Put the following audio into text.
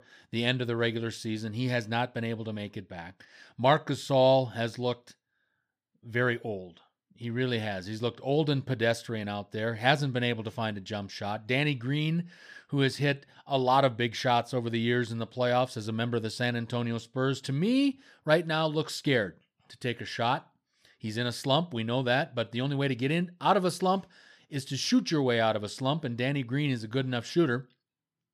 the end of the regular season. He has not been able to make it back. Marcus Gasol has looked very old. He really has. He's looked old and pedestrian out there, hasn't been able to find a jump shot. Danny Green, who has hit a lot of big shots over the years in the playoffs as a member of the San Antonio Spurs, to me, right now, looks scared to take a shot. He's in a slump, we know that, but the only way to get in out of a slump is to shoot your way out of a slump. And Danny Green is a good enough shooter,